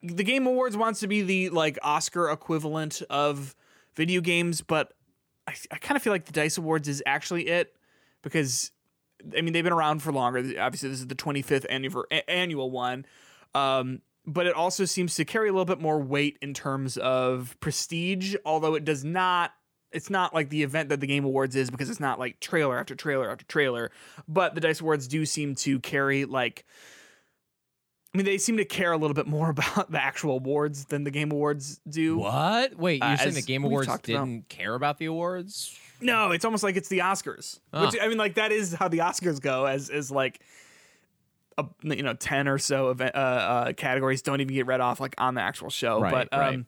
the Game Awards wants to be the like Oscar equivalent of video games, but I, I kind of feel like the Dice Awards is actually it because. I mean, they've been around for longer. Obviously, this is the 25th annual one. Um, but it also seems to carry a little bit more weight in terms of prestige. Although it does not, it's not like the event that the Game Awards is because it's not like trailer after trailer after trailer. But the Dice Awards do seem to carry like. I mean they seem to care a little bit more about the actual awards than the game awards do what wait you're uh, saying the game awards didn't about. care about the awards no it's almost like it's the oscars uh. which, i mean like that is how the oscars go as is like a, you know 10 or so event uh, uh categories don't even get read off like on the actual show right, but um,